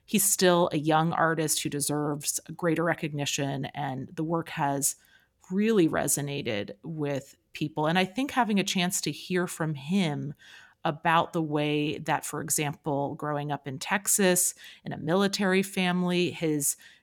he's still a young artist who deserves greater recognition. And the work has really resonated with people. And I think having a chance to hear from him about the way that, for example, growing up in Texas in a military family, his